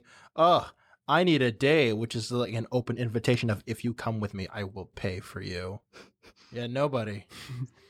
oh, I need a day, which is like an open invitation of if you come with me, I will pay for you. Yeah, nobody.